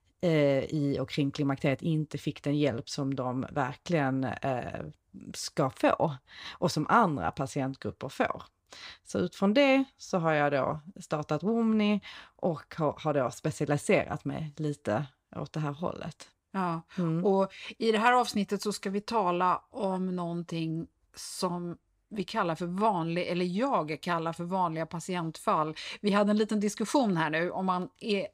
i och kring klimakteriet inte fick den hjälp som de verkligen eh, ska få och som andra patientgrupper får. Så utifrån det så har jag då startat Womni och har, har då specialiserat mig lite åt det här hållet. Ja, mm. och I det här avsnittet så ska vi tala om någonting som vi kallar för vanliga, eller jag kallar för vanliga patientfall. Vi hade en liten diskussion här nu om man är